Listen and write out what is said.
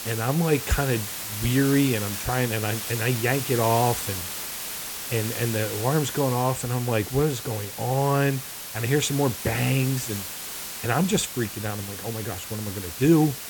and I'm like kind of weary and I'm trying and I and I yank it off and and and the alarm's going off and I'm like what is going on? And I hear some more bangs and and I'm just freaking out. I'm like, "Oh my gosh, what am I going to do?"